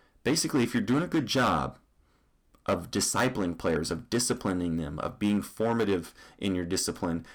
basically if you're doing a good job of discipling players, of disciplining them, of being formative in your discipline,